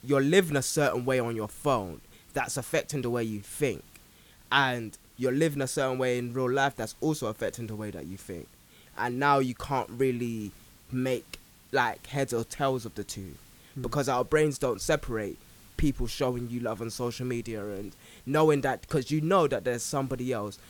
you're living a certain way on your phone that's affecting the way you think and you're living a certain way in real life that's also affecting the way that you think and now you can't really make like heads or tails of the two mm. because our brains don't separate people showing you love on social media and knowing that because you know that there's somebody else